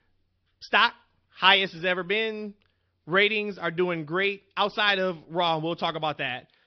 Stock highest has ever been. Ratings are doing great outside of Raw. We'll talk about that.